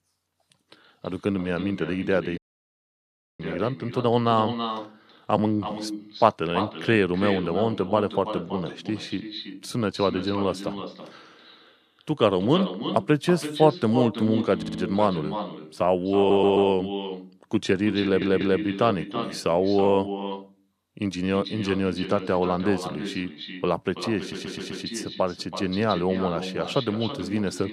aducându mi aminte de ideea de imigrant, întotdeauna am în spatele, în creierul meu undeva, o un întrebare foarte bună, știi, și sună ceva de genul ăsta. Tu, ca român, apreciezi foarte mult munca germanului sau uh, cuceririle britanicului sau uh, ingenio- ingeniozitatea olandezului și îl apreciezi și ți se pare ce genial omul ăla și așa de mult îți vine să